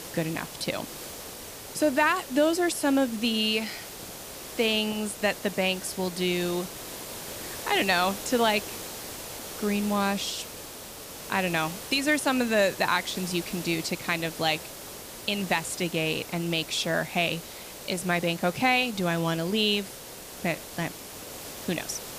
good enough too. So that, those are some of the things that the banks will do, I don't know, to like greenwash. I don't know. These are some of the, the actions you can do to kind of like investigate and make sure, hey, is my bank okay? Do I want to leave? but uh, who knows